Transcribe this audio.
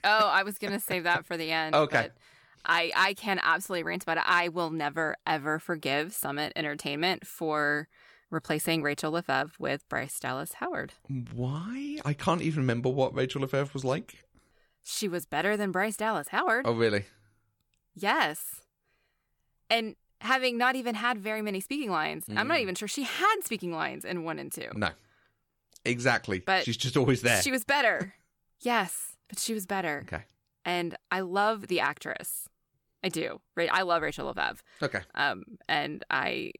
Oh, I was going to save that for the end. Okay. But I I can absolutely rant about it. I will never, ever forgive Summit Entertainment for replacing Rachel Lefebvre with Bryce Dallas Howard. Why? I can't even remember what Rachel Lefevre was like. She was better than Bryce Dallas Howard. Oh, really? Yes. And having not even had very many speaking lines, mm. I'm not even sure she had speaking lines in one and two. No. Exactly, but she's just always there. She was better, yes, but she was better. Okay, and I love the actress, I do. Right, I love Rachel Lavev. Okay, um, and I,